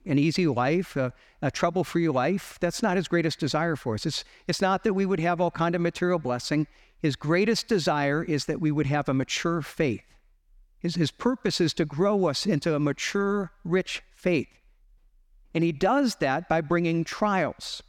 an easy life, a, a trouble-free life. That's not His greatest desire for us. It's, it's not that we would have all kind of material blessing. His greatest desire is that we would have a mature faith. His, his purpose is to grow us into a mature, rich faith. And he does that by bringing trials,